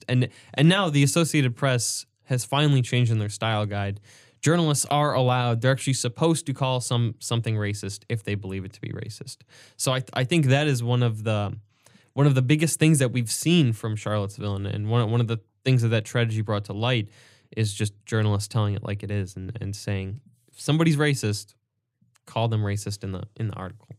and and now the Associated Press has finally changed in their style guide. Journalists are allowed; they're actually supposed to call some something racist if they believe it to be racist. So, I, th- I think that is one of the one of the biggest things that we've seen from Charlottesville, and, and one one of the things that that tragedy brought to light is just journalists telling it like it is and, and saying, if somebody's racist, call them racist in the in the article.